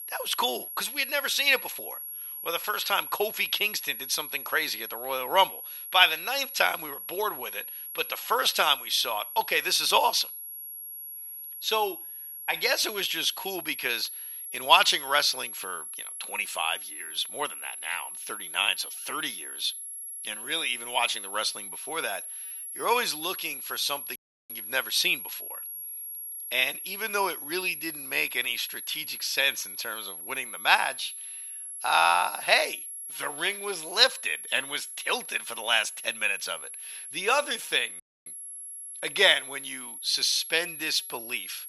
that was cool because we had never seen it before or well, the first time kofi kingston did something crazy at the royal rumble by the ninth time we were bored with it but the first time we saw it okay this is awesome so i guess it was just cool because in watching wrestling for, you know, 25 years, more than that now. I'm 39, so 30 years. And really even watching the wrestling before that, you're always looking for something you've never seen before. And even though it really didn't make any strategic sense in terms of winning the match, uh hey, the ring was lifted and was tilted for the last 10 minutes of it. The other thing, again, when you suspend this belief